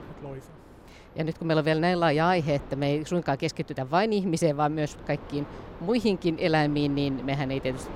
näit loisia. Ja nyt kun meillä on vielä näin laaja aihe, että me ei suinkaan keskitytä vain ihmiseen, vaan myös kaikkiin muihinkin eläimiin, niin mehän ei tietysti